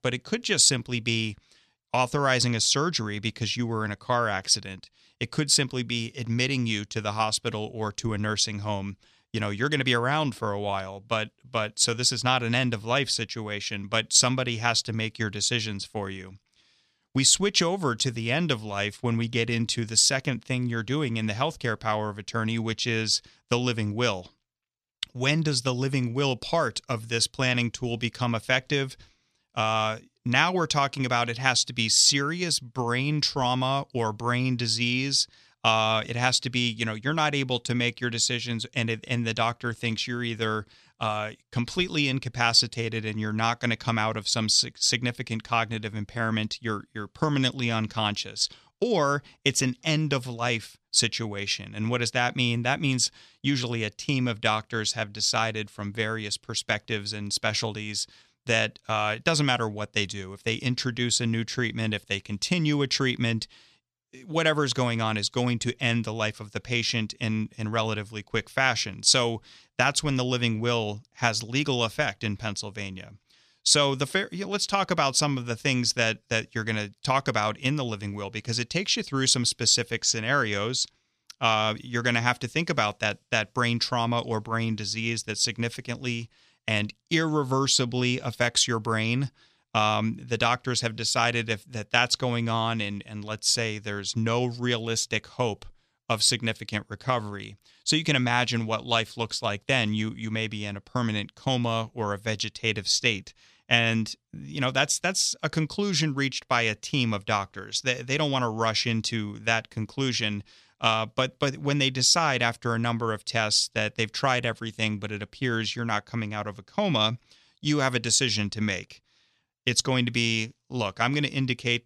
but it could just simply be authorizing a surgery because you were in a car accident. It could simply be admitting you to the hospital or to a nursing home. You know, you're going to be around for a while, but, but so this is not an end of life situation, but somebody has to make your decisions for you. We switch over to the end of life when we get into the second thing you're doing in the healthcare power of attorney, which is the living will. When does the living will part of this planning tool become effective? Uh, now we're talking about it has to be serious brain trauma or brain disease. Uh, it has to be, you know, you're not able to make your decisions, and, it, and the doctor thinks you're either uh, completely incapacitated and you're not going to come out of some si- significant cognitive impairment, you're, you're permanently unconscious, or it's an end of life situation. And what does that mean? That means usually a team of doctors have decided from various perspectives and specialties that uh, it doesn't matter what they do. If they introduce a new treatment, if they continue a treatment, Whatever is going on is going to end the life of the patient in in relatively quick fashion. So that's when the living will has legal effect in Pennsylvania. So the you know, let's talk about some of the things that that you're going to talk about in the living will because it takes you through some specific scenarios. Uh, you're going to have to think about that that brain trauma or brain disease that significantly and irreversibly affects your brain. Um, the doctors have decided if, that that's going on and, and let's say there's no realistic hope of significant recovery so you can imagine what life looks like then you, you may be in a permanent coma or a vegetative state and you know that's, that's a conclusion reached by a team of doctors they, they don't want to rush into that conclusion uh, but, but when they decide after a number of tests that they've tried everything but it appears you're not coming out of a coma you have a decision to make it's going to be look I'm going to indicate